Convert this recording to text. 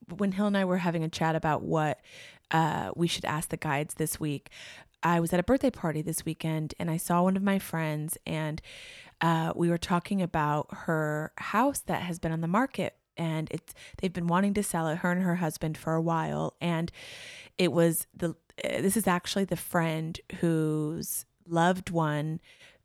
when Hill and I were having a chat about what uh, we should ask the guides this week. I was at a birthday party this weekend, and I saw one of my friends, and uh, we were talking about her house that has been on the market, and it's they've been wanting to sell it, her and her husband, for a while, and it was the this is actually the friend whose loved one